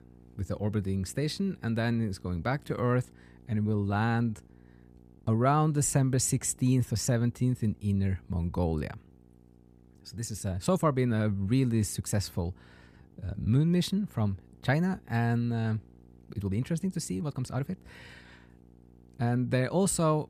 With the orbiting station, and then it's going back to Earth and it will land around December 16th or 17th in Inner Mongolia. So, this has uh, so far been a really successful uh, moon mission from China, and uh, it will be interesting to see what comes out of it. And they also,